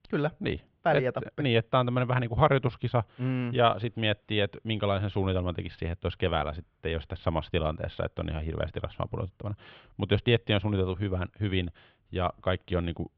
Kyllä, niin. Et, niin, että tämä on tämmöinen vähän niin kuin harjoituskisa, mm. ja sitten miettii, että minkälaisen suunnitelman tekisi siihen, että olisi keväällä sitten, jos tässä samassa tilanteessa, että on ihan hirveästi rasvaa pudotettavana. Mutta jos dietti on suunniteltu hyvän, hyvin, ja kaikki on niin kuin